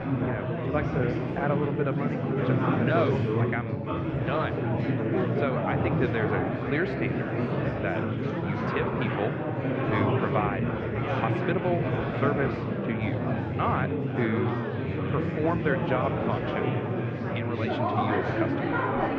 you know would you like to add a little bit of money for this no like i'm done mm-hmm. so i think that mm-hmm. there's a clear standard that you tip people who provide hospitable service to you, not who perform their job function in relation to you as a customer.